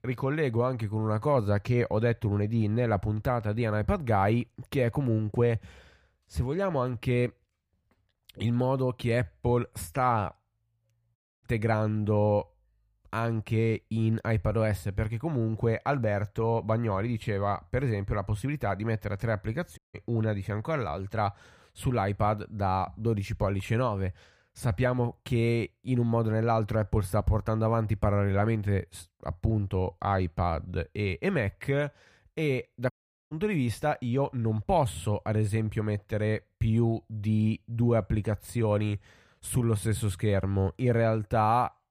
ricollego anche con una cosa che ho detto lunedì nella puntata di An iPad Guy, che è comunque... Se vogliamo anche il modo che Apple sta integrando anche in iPadOS, perché comunque Alberto Bagnoli diceva, per esempio, la possibilità di mettere tre applicazioni una di fianco all'altra sull'iPad da 12 pollice 9. Sappiamo che in un modo o nell'altro Apple sta portando avanti parallelamente appunto iPad e Mac. E da punto di vista io non posso, ad esempio, mettere più di due applicazioni sullo stesso schermo. In realtà,